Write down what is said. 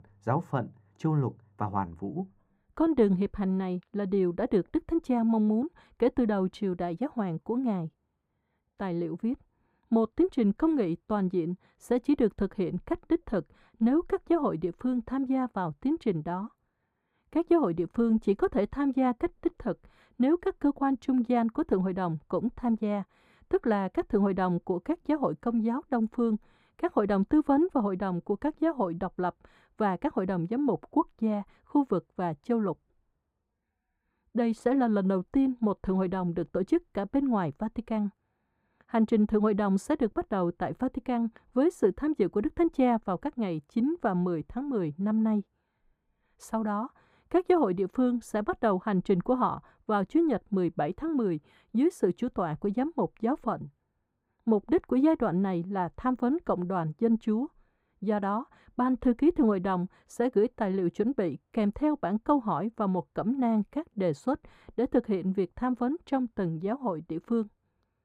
giáo phận, châu lục và hoàn vũ. Con đường hiệp hành này là điều đã được Đức Thánh Cha mong muốn kể từ đầu triều đại giáo hoàng của ngài. Tài liệu viết, một tiến trình công nghệ toàn diện sẽ chỉ được thực hiện cách đích thực nếu các giáo hội địa phương tham gia vào tiến trình đó các giáo hội địa phương chỉ có thể tham gia cách đích thực nếu các cơ quan trung gian của Thượng hội đồng cũng tham gia, tức là các Thượng hội đồng của các giáo hội công giáo đông phương, các hội đồng tư vấn và hội đồng của các giáo hội độc lập và các hội đồng giám mục quốc gia, khu vực và châu lục. Đây sẽ là lần đầu tiên một Thượng hội đồng được tổ chức cả bên ngoài Vatican. Hành trình Thượng hội đồng sẽ được bắt đầu tại Vatican với sự tham dự của Đức Thánh Cha vào các ngày 9 và 10 tháng 10 năm nay. Sau đó, các giáo hội địa phương sẽ bắt đầu hành trình của họ vào Chủ nhật 17 tháng 10 dưới sự chủ tọa của giám mục giáo phận. Mục đích của giai đoạn này là tham vấn cộng đoàn dân chúa. Do đó, Ban Thư ký Thượng hội đồng sẽ gửi tài liệu chuẩn bị kèm theo bản câu hỏi và một cẩm nang các đề xuất để thực hiện việc tham vấn trong từng giáo hội địa phương